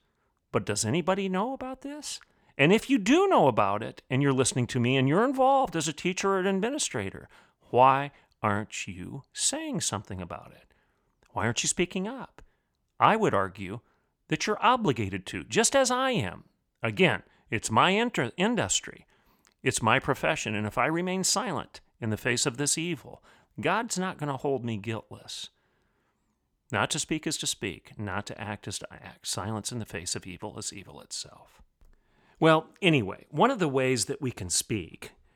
But does anybody know about this? And if you do know about it and you're listening to me and you're involved as a teacher or an administrator, why aren't you saying something about it? Why aren't you speaking up? I would argue that you're obligated to, just as I am. Again, it's my inter- industry. It's my profession. And if I remain silent in the face of this evil, God's not going to hold me guiltless. Not to speak is to speak. Not to act is to act. Silence in the face of evil is evil itself. Well, anyway, one of the ways that we can speak